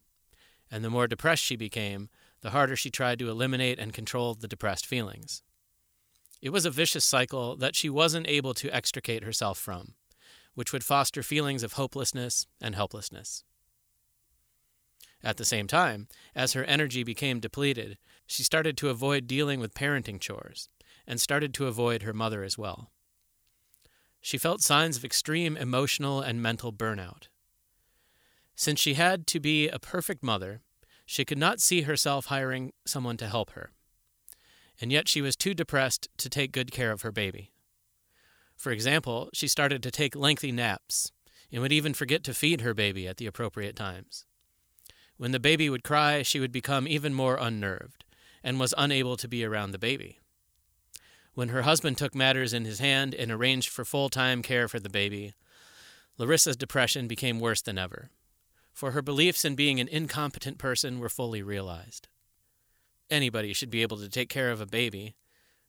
And the more depressed she became, the harder she tried to eliminate and control the depressed feelings. It was a vicious cycle that she wasn't able to extricate herself from, which would foster feelings of hopelessness and helplessness. At the same time, as her energy became depleted, she started to avoid dealing with parenting chores, and started to avoid her mother as well. She felt signs of extreme emotional and mental burnout. Since she had to be a perfect mother, she could not see herself hiring someone to help her. And yet she was too depressed to take good care of her baby. For example, she started to take lengthy naps and would even forget to feed her baby at the appropriate times. When the baby would cry, she would become even more unnerved and was unable to be around the baby. When her husband took matters in his hand and arranged for full-time care for the baby, Larissa's depression became worse than ever. For her beliefs in being an incompetent person were fully realized. Anybody should be able to take care of a baby,